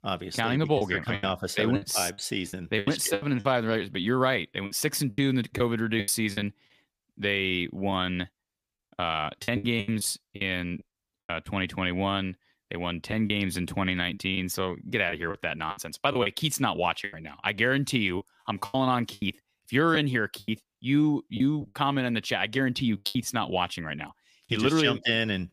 obviously. Counting the bowl game, coming off a seven-five season, they went seven and five. But you're right; they went six and two in the COVID-reduced season. They won uh, ten games in uh, 2021. They won ten games in 2019. So get out of here with that nonsense. By the way, Keith's not watching right now. I guarantee you. I'm calling on Keith. If you're in here, Keith, you you comment in the chat. I guarantee you, Keith's not watching right now. He, he literally just jumped in and